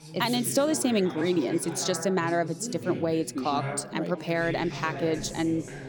it's- and it's still the same ingredients it's just a matter of it's a different way it's mm-hmm. cooked and right. prepared and packaged and